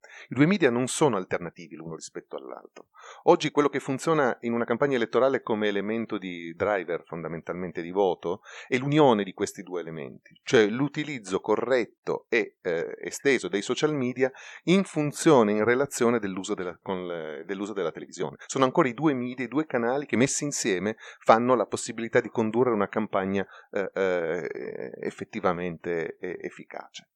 i due media non sono alternativi l'uno rispetto all'altro oggi quello che funziona in una campagna elettorale come elemento di driver fondamentalmente di voto è l'unione di questi due elementi cioè l'utilizzo corretto e eh, esteso dei social media in funzione, in relazione dell'uso della, con la, dell'uso della televisione sono ancora i due media, i due canali che messi insieme fanno la possibilità di condurre una campagna eh, eh, effettivamente eh, efficace.